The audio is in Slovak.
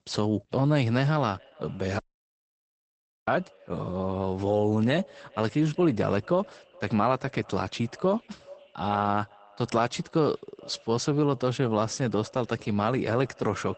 psov. Ona ich nehala behať o, voľne, ale keď už boli ďaleko, tak mala také tlačítko a to tlačítko spôsobilo to, že vlastne dostal taký malý